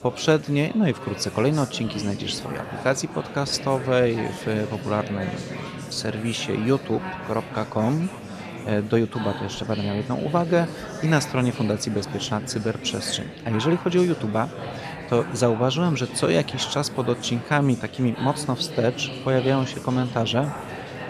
poprzedni, no i wkrótce kolejne odcinki znajdziesz w swojej aplikacji podcastowej, w popularnym serwisie youtube.com. Do YouTube'a, to jeszcze będę miał jedną uwagę. I na stronie Fundacji Bezpieczna Cyberprzestrzeń. A jeżeli chodzi o YouTube'a, to zauważyłem, że co jakiś czas pod odcinkami takimi mocno wstecz, pojawiają się komentarze,